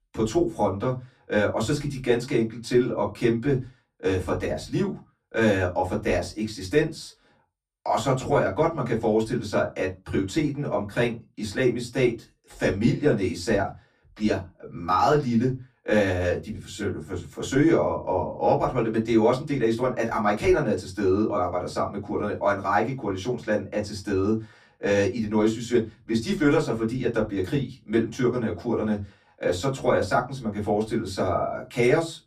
på to fronter, uh, og så skal de ganske enkelt til at kæmpe uh, for deres liv uh, og for deres eksistens. Og så tror jeg godt, man kan forestille sig, at prioriteten omkring islamisk stat familierne især bliver meget lille. De vil forsøge at opretholde men det er jo også en del af historien, at amerikanerne er til stede og arbejder sammen med kurderne, og en række koalitionslande er til stede i det nordøstlige Syrien. Hvis de flytter sig, fordi at der bliver krig mellem tyrkerne og kurderne, så tror jeg sagtens, man kan forestille sig kaos,